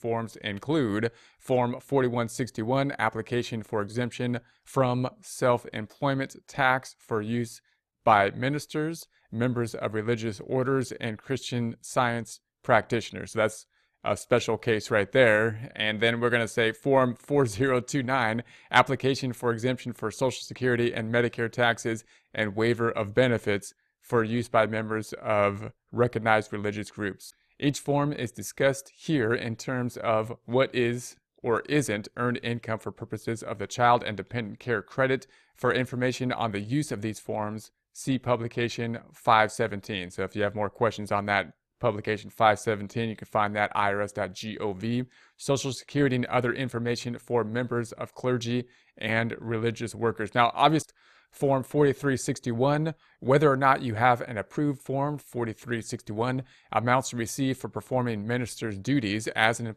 include Form 4161, Application for Exemption from Self Employment Tax for Use. By ministers, members of religious orders, and Christian science practitioners. So that's a special case right there. And then we're going to say Form 4029, application for exemption for Social Security and Medicare taxes and waiver of benefits for use by members of recognized religious groups. Each form is discussed here in terms of what is or isn't earned income for purposes of the child and dependent care credit. For information on the use of these forms, See publication 517. So, if you have more questions on that publication 517, you can find that irs.gov. Social Security and other information for members of clergy and religious workers. Now, obvious form 4361, whether or not you have an approved form 4361, amounts received for performing minister's duties as an